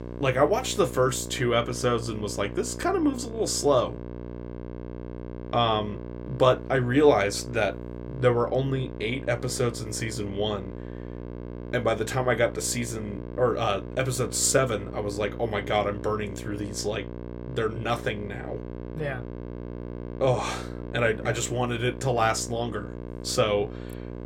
like i watched the first two episodes and was like this kind of moves a little slow Um, but i realized that there were only eight episodes in season one and by the time i got to season or uh episode seven i was like oh my god i'm burning through these like they're nothing now yeah oh and i, I just wanted it to last longer so